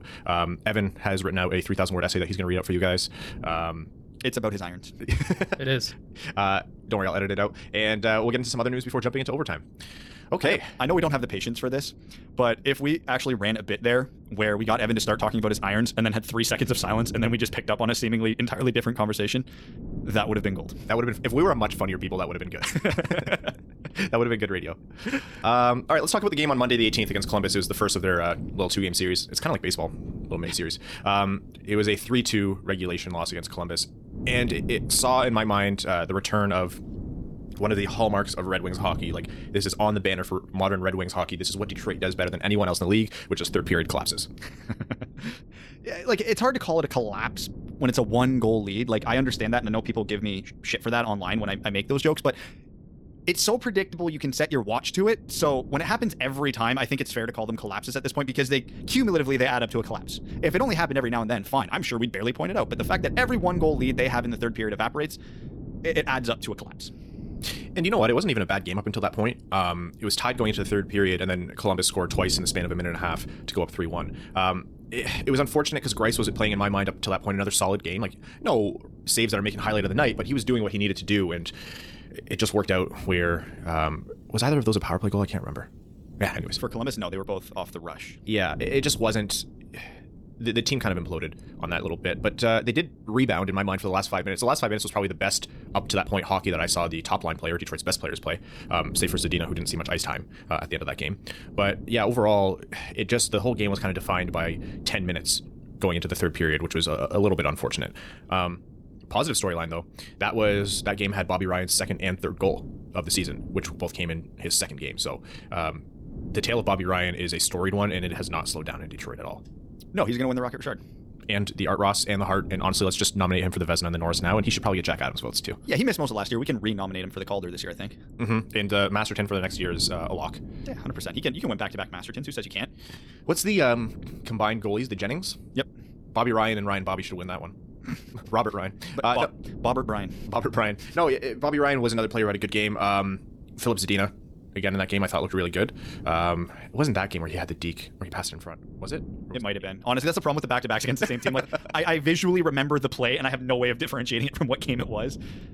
Um, Evan has written out a 3,000 word essay that he's going to read out for you guys. Um, it's about his irons. it is. Uh, don't worry, I'll edit it out and uh, we'll get into some other news before jumping into overtime. Okay. I know, I know we don't have the patience for this, but if we actually ran a bit there where we got Evan to start talking about his irons and then had three seconds of silence and then we just picked up on a seemingly entirely different conversation, that would have been gold. That would have been, if we were a much funnier people, that would have been good. that would have been good radio. um all right let's talk about the game on monday the 18th against columbus it was the first of their uh little two-game series it's kind of like baseball a little mini-series yeah. um it was a three two regulation loss against columbus and it, it saw in my mind uh the return of one of the hallmarks of red wings hockey like this is on the banner for modern red wings hockey this is what detroit does better than anyone else in the league which is third period collapses Yeah, like it's hard to call it a collapse when it's a one goal lead. Like I understand that, and I know people give me shit for that online when I, I make those jokes, but it's so predictable you can set your watch to it. So when it happens every time, I think it's fair to call them collapses at this point because they cumulatively they add up to a collapse. If it only happened every now and then, fine. I'm sure we'd barely point it out, but the fact that every one goal lead they have in the third period evaporates, it, it adds up to a collapse. And you know what? It wasn't even a bad game up until that point. Um, it was tied going into the third period, and then Columbus scored twice in the span of a minute and a half to go up um, 3 1. It was unfortunate because Grice wasn't playing, in my mind, up until that point, another solid game. Like, no saves that are making highlight of the night, but he was doing what he needed to do. And it just worked out where. Um, was either of those a power play goal? I can't remember. Yeah. Anyways, for Columbus, no, they were both off the rush. Yeah, it just wasn't. the The team kind of imploded on that little bit, but uh, they did rebound in my mind for the last five minutes. The last five minutes was probably the best up to that point hockey that I saw the top line player, Detroit's best players, play. Um, save for Zadina, who didn't see much ice time uh, at the end of that game. But yeah, overall, it just the whole game was kind of defined by ten minutes. Going into the third period, which was a, a little bit unfortunate. Um, positive storyline though, that was that game had Bobby Ryan's second and third goal of the season, which both came in his second game. So, um, the tale of Bobby Ryan is a storied one, and it has not slowed down in Detroit at all. No, he's going to win the Rocket richard and the Art Ross and the heart. and honestly let's just nominate him for the Vesna and the Norris now and he should probably get Jack Adams votes too. Yeah, he missed most of last year. We can re-nominate him for the Calder this year I think. Mhm. And uh Masterton for the next year is uh, a lock. Yeah, 100%. He can you can win back to back Mastertons who says you can't. What's the um combined goalies the Jennings? Yep. Bobby Ryan and Ryan Bobby should win that one. Robert Ryan. But uh, Bob- no. Robert Bryan, Robert Bryan. No, it, it, Bobby Ryan was another player who had a good game. Um, Philip Zadina, again in that game, I thought looked really good. Um, it Wasn't that game where he had the deke, where he passed it in front? Was it? Was it might it have been. It? Honestly, that's the problem with the back to backs against the same team. Like I, I visually remember the play, and I have no way of differentiating it from what game it was.